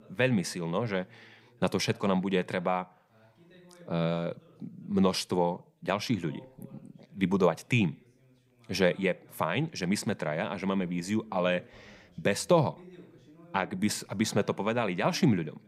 veľmi silno, že na to všetko nám bude treba e, množstvo ďalších ľudí. Vybudovať tým, že je fajn, že my sme traja a že máme víziu, ale bez toho, Ak by, aby sme to povedali ďalším ľuďom,